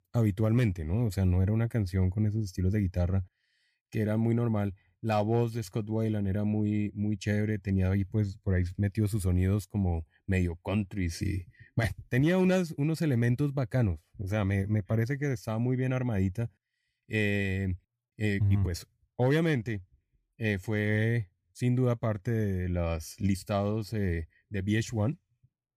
habitualmente, ¿no? O sea, no era una canción con esos estilos de guitarra que era muy normal. La voz de Scott Weiland era muy muy chévere, tenía ahí pues, por ahí metió sus sonidos como medio country, y Bueno, tenía unas, unos elementos bacanos. O sea, me, me parece que estaba muy bien armadita. Eh, eh, uh-huh. Y pues, obviamente eh, fue sin duda parte de los listados eh, de VH1